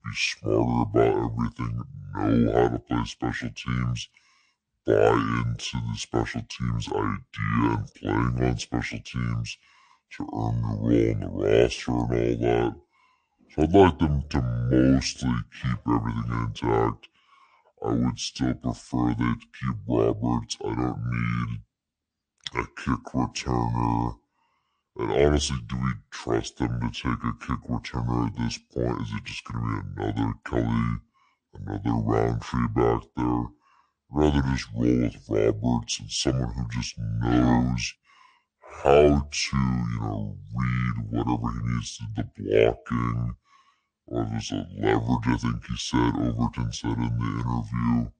be smarter about everything, know how to play special teams, buy into the special teams idea and playing on special teams to earn your role on the roster and all that. So I'd like them to mostly keep everything intact. I would still prefer they keep Roberts. I don't need a kick returner. And honestly, do we trust them to take a kick returner at this point? Is it just going to be another Kelly, another round tree back there? I'd rather just roll with Roberts and someone who just knows sure. how to, you know, read whatever he needs to do. The blocking, or there's a leverage, I think he said, Overton said in the interview.